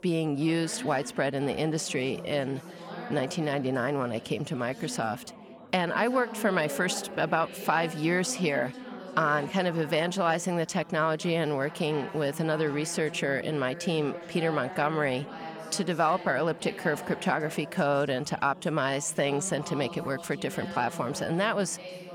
being used widespread in the industry in 1999 when I came to Microsoft. And I worked for my first about five years here. On kind of evangelizing the technology and working with another researcher in my team, Peter Montgomery, to develop our elliptic curve cryptography code and to optimize things and to make it work for different platforms. And that was